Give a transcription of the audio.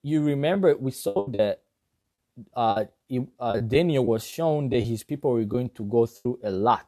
you remember, we saw that uh, Daniel was shown that his people were going to go through a